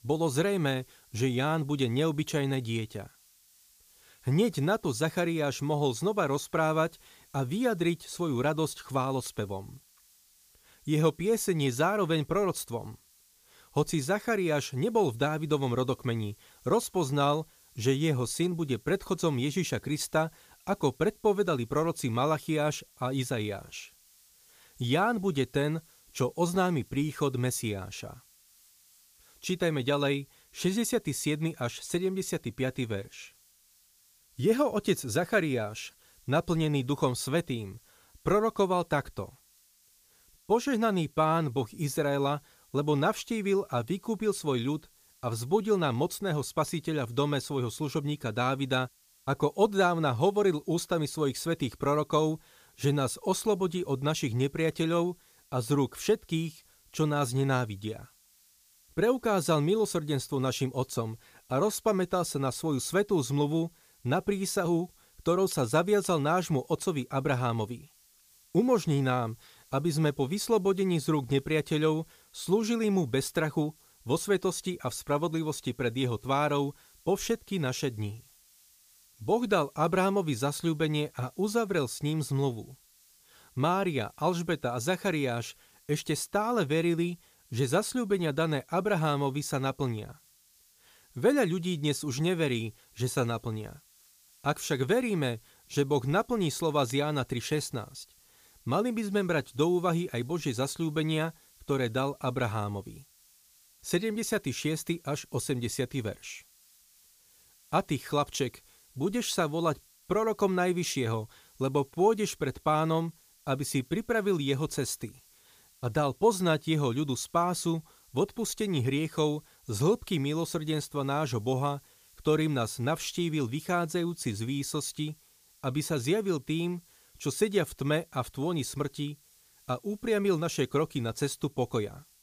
Bolo zrejme, že Ján bude neobyčajné dieťa. Hneď na to Zachariáš mohol znova rozprávať a vyjadriť svoju radosť chválospevom. Jeho pieseň je zároveň proroctvom. Hoci Zachariáš nebol v Dávidovom rodokmeni, rozpoznal, že jeho syn bude predchodcom Ježiša Krista, ako predpovedali proroci Malachiáš a Izaiáš. Ján bude ten, čo oznámi príchod Mesiáša. Čítajme ďalej 67. až 75. verš. Jeho otec Zachariáš, naplnený duchom svetým, prorokoval takto. Požehnaný pán boh Izraela, lebo navštívil a vykúpil svoj ľud a vzbudil na mocného spasiteľa v dome svojho služobníka Dávida, ako oddávna hovoril ústami svojich svetých prorokov, že nás oslobodí od našich nepriateľov a z rúk všetkých, čo nás nenávidia. Preukázal milosrdenstvo našim otcom a rozpamätal sa na svoju svetú zmluvu, na prísahu, ktorou sa zaviazal nášmu ocovi Abrahámovi. Umožní nám, aby sme po vyslobodení z rúk nepriateľov slúžili mu bez strachu, vo svetosti a v spravodlivosti pred jeho tvárou po všetky naše dní. Boh dal Abrahamovi zasľúbenie a uzavrel s ním zmluvu. Mária, Alžbeta a Zachariáš ešte stále verili, že zasľúbenia dané Abrahamovi sa naplnia. Veľa ľudí dnes už neverí, že sa naplnia. Ak však veríme, že Boh naplní slova z Jána 3.16, mali by sme brať do úvahy aj Bože zasľúbenia, ktoré dal Abrahámovi. 76. až 80. verš A ty, chlapček, budeš sa volať prorokom Najvyššieho, lebo pôjdeš pred pánom, aby si pripravil jeho cesty a dal poznať jeho ľudu spásu v odpustení hriechov z hĺbky milosrdenstva nášho Boha, ktorým nás navštívil vychádzajúci z výsosti, aby sa zjavil tým, čo sedia v tme a v tvôni smrti a úpriamil naše kroky na cestu pokoja.